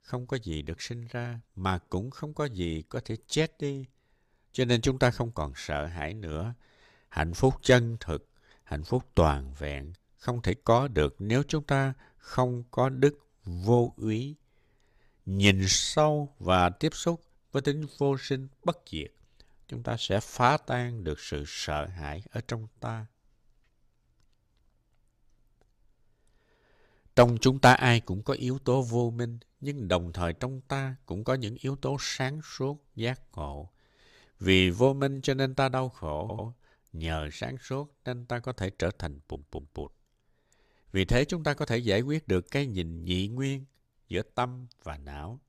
không có gì được sinh ra mà cũng không có gì có thể chết đi. Cho nên chúng ta không còn sợ hãi nữa. Hạnh phúc chân thực, hạnh phúc toàn vẹn không thể có được nếu chúng ta không có đức vô úy nhìn sâu và tiếp xúc với tính vô sinh bất diệt chúng ta sẽ phá tan được sự sợ hãi ở trong ta. Trong chúng ta ai cũng có yếu tố vô minh, nhưng đồng thời trong ta cũng có những yếu tố sáng suốt, giác ngộ. Vì vô minh cho nên ta đau khổ, nhờ sáng suốt nên ta có thể trở thành bụt. Vì thế chúng ta có thể giải quyết được cái nhìn nhị nguyên giữa tâm và não.